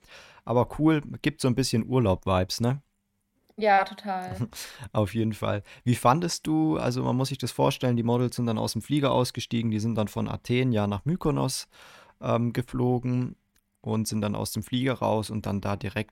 aber cool, gibt so ein bisschen Urlaub-Vibes, ne? Ja, total. Auf jeden Fall. Wie fandest du, also man muss sich das vorstellen, die Models sind dann aus dem Flieger ausgestiegen, die sind dann von Athen ja nach Mykonos ähm, geflogen und sind dann aus dem Flieger raus und dann da